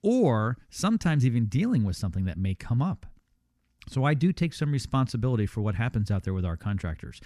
or sometimes even dealing with something that may come up. So I do take some responsibility for what happens out there with our contractors.